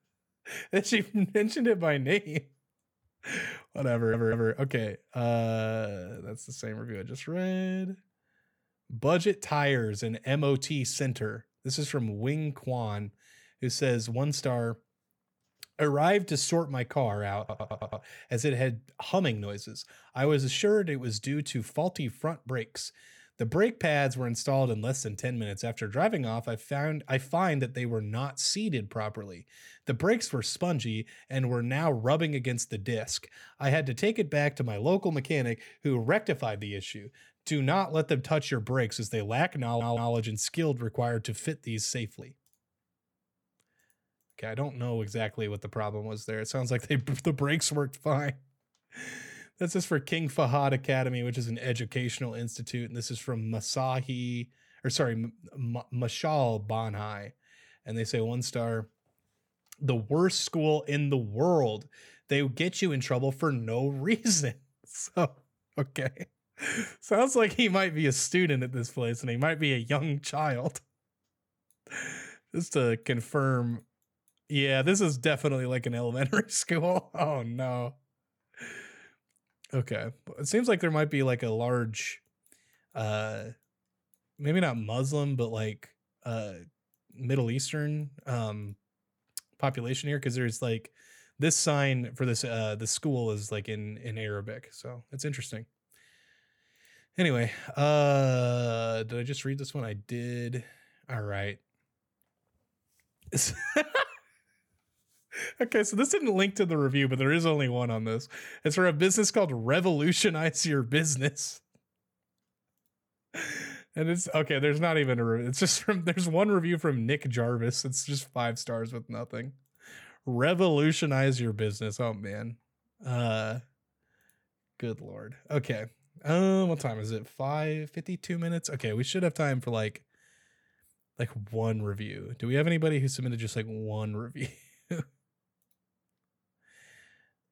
And she mentioned it by name. Whatever. Okay. Uh, that's the same review I just read. Budget tires and MOT center. This is from Wing Kwan, who says one star arrived to sort my car out as it had humming noises. I was assured it was due to faulty front brakes. The brake pads were installed in less than ten minutes. After driving off, I found I find that they were not seated properly. The brakes were spongy and were now rubbing against the disc. I had to take it back to my local mechanic who rectified the issue. Do not let them touch your brakes as they lack knowledge and skill required to fit these safely. I don't know exactly what the problem was there. It sounds like they, the brakes worked fine. This is for King Fahad Academy, which is an educational institute. And this is from Masahi or sorry, Mashal Bonhai. And they say one star, the worst school in the world. They get you in trouble for no reason. So, okay. Sounds like he might be a student at this place and he might be a young child. Just to confirm. Yeah, this is definitely like an elementary school. Oh no. Okay. It seems like there might be like a large uh maybe not Muslim but like uh Middle Eastern um population here cuz there's like this sign for this uh the school is like in in Arabic. So, it's interesting. Anyway, uh did I just read this one? I did. All right. Okay, so this didn't link to the review, but there is only one on this. It's for a business called revolutionize your business and it's okay, there's not even a review. it's just from there's one review from Nick Jarvis. It's just five stars with nothing revolutionize your business, oh man uh good Lord, okay, um, what time is it five fifty two minutes okay, we should have time for like like one review. Do we have anybody who submitted just like one review?